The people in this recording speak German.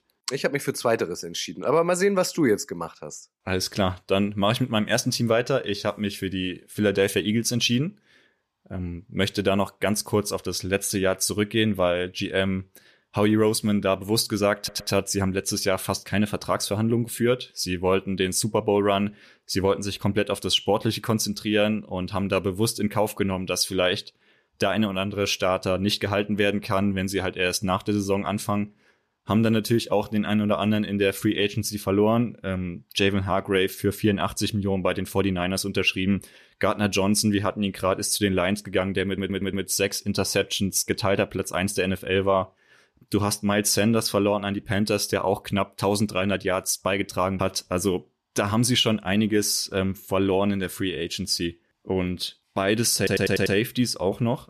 Ich habe mich für Zweiteres entschieden. Aber mal sehen, was du jetzt gemacht hast. Alles klar. Dann mache ich mit meinem ersten Team weiter. Ich habe mich für die Philadelphia Eagles entschieden. Ähm, möchte da noch ganz kurz auf das letzte Jahr zurückgehen, weil GM Howie Roseman da bewusst gesagt hat, sie haben letztes Jahr fast keine Vertragsverhandlungen geführt. Sie wollten den Super Bowl Run. Sie wollten sich komplett auf das Sportliche konzentrieren und haben da bewusst in Kauf genommen, dass vielleicht der eine und andere Starter nicht gehalten werden kann, wenn sie halt erst nach der Saison anfangen. Haben dann natürlich auch den einen oder anderen in der Free Agency verloren. Ähm, Javen Hargrave für 84 Millionen bei den 49ers unterschrieben. Gardner Johnson, wir hatten ihn gerade, ist zu den Lions gegangen, der mit sechs Interceptions geteilter Platz 1 der NFL war. Du hast Miles Sanders verloren an die Panthers, der auch knapp 1.300 Yards beigetragen hat. Also da haben sie schon einiges ähm, verloren in der Free Agency. Und beide Safeties auch noch.